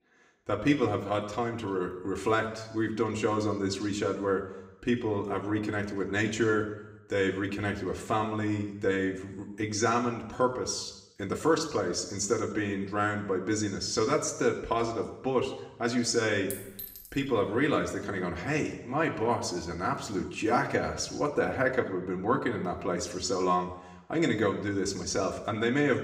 that people have had time to re- reflect. We've done shows on this reshad where people have reconnected with nature, they've reconnected with family, they've re- examined purpose in the first place instead of being drowned by busyness. So that's the positive. But as you say, People have realised they're kind of going, "Hey, my boss is an absolute jackass. What the heck have we been working in that place for so long? I'm going to go and do this myself." And they may have